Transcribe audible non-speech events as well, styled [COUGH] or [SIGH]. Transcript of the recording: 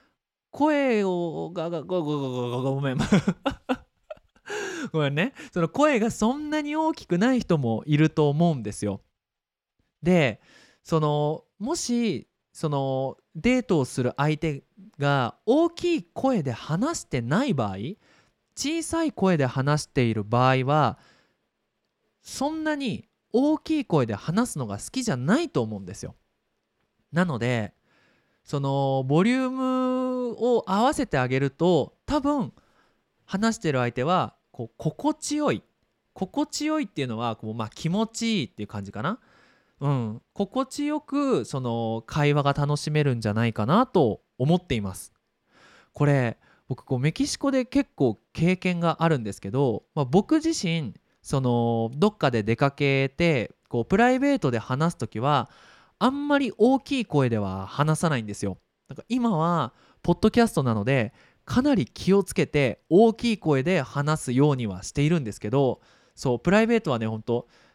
声をががごガガ [LAUGHS] [LAUGHS] ね、その声がそんなに大きくない人もいると思うんですよ。でそのもしそのデートをする相手が大きい声で話してない場合小さい声で話している場合はそんなに大きい声で話すのが好きじゃないと思うんですよ。なのでそのボリュームを合わせてあげると多分話してる相手は心地よい心地よいっていうのはこう、まあ、気持ちいいっていう感じかなうん心地よくその会話が楽しめるんじゃないかなと思っていますこれ僕こうメキシコで結構経験があるんですけど、まあ、僕自身そのどっかで出かけてこうプライベートで話すときはあんまり大きい声では話さないんですよなんか今はポッドキャストなのでかなり気をつけて大きい声で話すようにはしているんですけどそうプライベートはねほんと